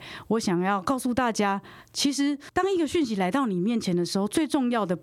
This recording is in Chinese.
，我想要告诉大家，其实当一个讯息来到你面前的时候，最重要的